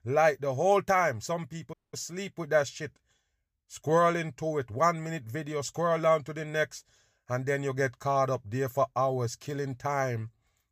light the whole time. Some people sleep with that shit. Squirrel into it. One minute video, scroll down to the next, and then you get caught up there for hours, killing time.